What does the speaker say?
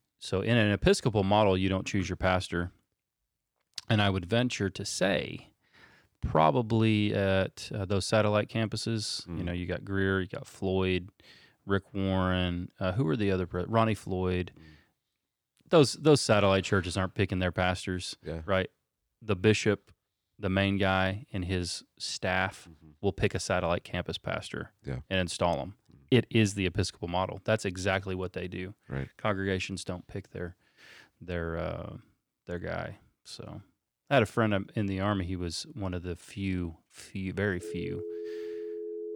So, in an Episcopal model, you don't choose your pastor. And I would venture to say, probably at uh, those satellite campuses, mm-hmm. you know, you got Greer, you got Floyd, Rick Warren, uh, who are the other, pre- Ronnie Floyd? Mm-hmm. Those, those satellite churches aren't picking their pastors, yeah. right? The bishop, the main guy and his staff mm-hmm. will pick a satellite campus pastor yeah. and install them it is the episcopal model that's exactly what they do right congregations don't pick their their uh their guy so i had a friend in the army he was one of the few few very few uh,